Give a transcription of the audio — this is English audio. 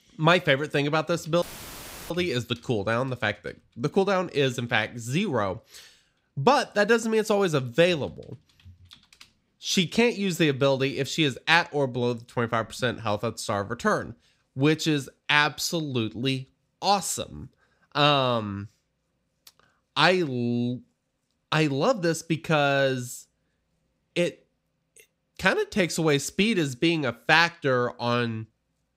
my favorite thing about this ability is the cooldown the fact that the cooldown is in fact zero but that doesn't mean it's always available. She can't use the ability if she is at or below the 25% health at the star of return, which is absolutely awesome. Um I, l- I love this because it, it kind of takes away speed as being a factor on